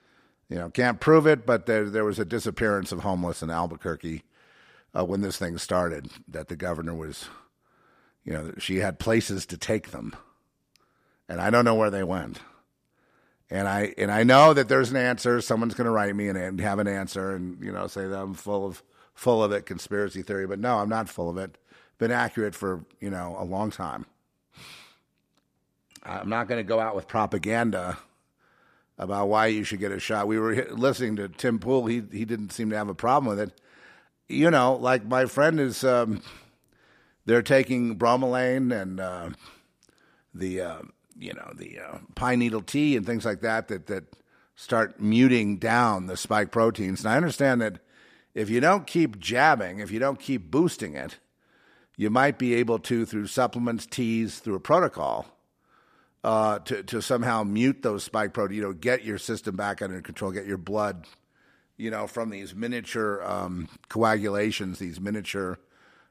You know, can't prove it, but there, there was a disappearance of homeless in Albuquerque uh, when this thing started. That the governor was, you know, she had places to take them, and I don't know where they went. And I and I know that there's an answer. Someone's going to write me and have an answer, and you know, say that I'm full of full of it conspiracy theory. But no, I'm not full of it. Been accurate for you know a long time. I'm not going to go out with propaganda about why you should get a shot. We were listening to Tim Poole, he, he didn't seem to have a problem with it. You know, like my friend is, um, they're taking bromelain and uh, the, uh, you know, the uh, pine needle tea and things like that, that that start muting down the spike proteins. And I understand that if you don't keep jabbing, if you don't keep boosting it, you might be able to, through supplements, teas, through a protocol... Uh, to to somehow mute those spike proteins, you know, get your system back under control, get your blood, you know, from these miniature um, coagulations, these miniature,